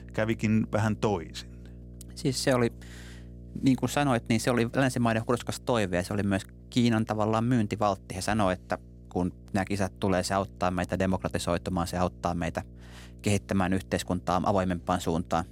kävikin vähän toisin. Siis se oli, niin kuin sanoit, niin se oli länsimaiden hurskas toive ja se oli myös Kiinan tavallaan myyntivaltti. He sanoi, että kun nämä kisät tulee, se auttaa meitä demokratisoitumaan, se auttaa meitä kehittämään yhteiskuntaa avoimempaan suuntaan.